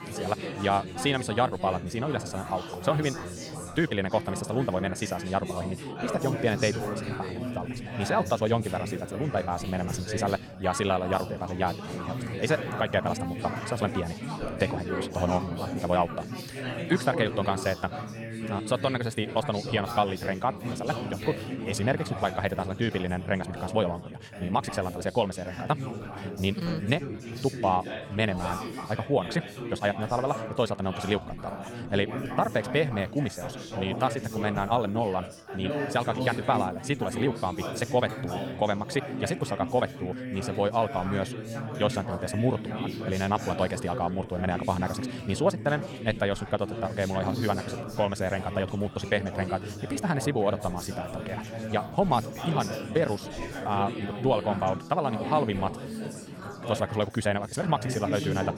siellä, ja siinä missä on jarrupalat, niin siinä on yleensä sellainen aukko. Se on hyvin tyypillinen kohta, missä sitä lunta voi mennä sisään sinne jarrupaloihin, niin pistät jonkun pienen teipinpalan siihen päälle talveksi, niin se auttaa sua jonkin verran siitä, että se lunta ei pääse menemään sinne sisälle, ja sillä lailla jarrut ei pääse jäätymään niin helposti. Ei se kaikkea pelasta, mutta se on sellainen pieni tekohengitys tuohon ongelmaan, mikä voi auttaa. Ja yksi tärkeä juttu on myös se, että äh, sä oot todennäköisesti ostanut hienot kalliit renkaat kesälle jotkut. Esimerkiksi nyt vaikka heitetään sellainen tyypillinen rengas, minkä kanssa voi olla ongelmia, niin maksiksella on tällaisia 3 renkaita niin mm. ne tuppaa menemään aika huonoksi, jos ajat niillä talvella, ja toisaalta ne on tosi liukkaat talvella. Eli... Tarpeeksi pehmeä kumiseus, niin taas sitten kun mennään alle nollan, niin se alkaakin kääntyä päälajalle, siitä tulee se liukkaampi, se kovettuu kovemmaksi ja sitten kun se alkaa kovettua, niin se voi alkaa myös jossain tilanteessa murtumaan, eli ne nappulat oikeasti alkaa murtua ja menee aika pahan näköiseksi, niin suosittelen. Että jos nyt katsot, että okei, mulla on ihan hyvännäköiset 3C-renkaat tai jotkut muut tosi pehmeät renkaat, niin pistähän ne sivuun odottamaan sitä, että on kevät. Ja hommaat, ihan perus ää, niin kuin dual compound, tavallaan niin kuin halvimmat, voisi vaikka sulla joku kyseinen, esimerkiksi maksiksilla löytyy näitä